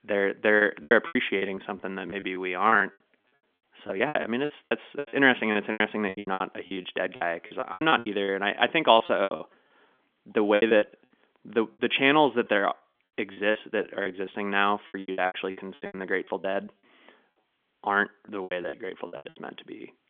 they're they're appreciating something that maybe we aren't. So yeah, I mean it's that's that's interesting, and it's interesting that you're not a huge dead guy because I'm not either, and I, I think also the way that the the channels that they're exist that are existing now for you to actually consume the grateful dead aren't the way that grateful dead is meant to be